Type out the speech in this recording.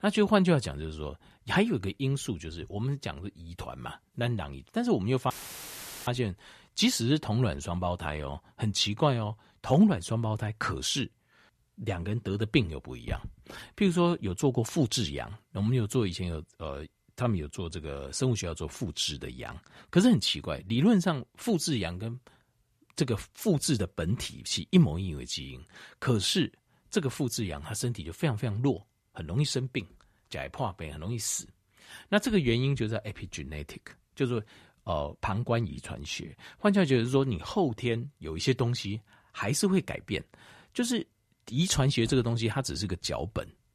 那就换句话讲，就是说，还有一个因素就是我们讲的遗传嘛，那两亿。但是我们又发现，即使是同卵双胞胎哦，很奇怪哦，同卵双胞胎，可是两个人得的病又不一样。譬如说，有做过复制羊，我们有做以前有呃。他们有做这个生物学，要做复制的羊，可是很奇怪，理论上复制羊跟这个复制的本体是一模一样的基因，可是这个复制羊它身体就非常非常弱，很容易生病，脚一破背很容易死。那这个原因就在 epigenetic，就是說呃旁观遗传学，换句话说就是说你后天有一些东西还是会改变，就是遗传学这个东西它只是个脚本。